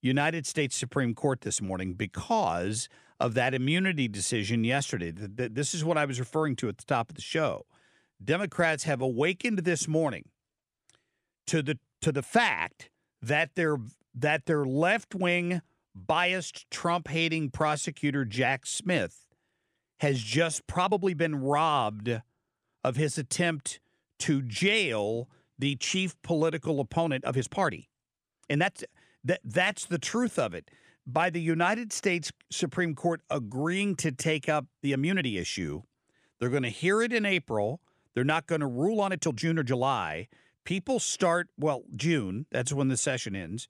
United States Supreme Court this morning because of that immunity decision yesterday. The, the, this is what I was referring to at the top of the show. Democrats have awakened this morning to the to the fact that they're that their left wing biased Trump hating prosecutor Jack Smith has just probably been robbed of his attempt to jail the chief political opponent of his party and that's, that that's the truth of it by the united states supreme court agreeing to take up the immunity issue they're going to hear it in april they're not going to rule on it till june or july people start well june that's when the session ends